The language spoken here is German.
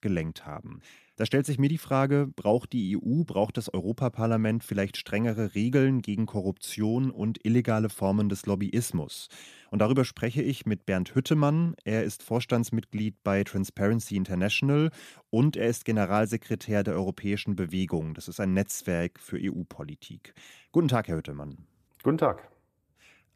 gelenkt haben. Da stellt sich mir die Frage, braucht die EU, braucht das Europaparlament vielleicht strengere Regeln gegen Korruption und illegale Formen des Lobbyismus? Und darüber spreche ich mit Bernd Hüttemann. Er ist Vorstandsmitglied bei Transparency International und er ist Generalsekretär der Europäischen Bewegung. Das ist ein Netzwerk für EU-Politik. Guten Tag, Herr Hüttemann. Guten Tag.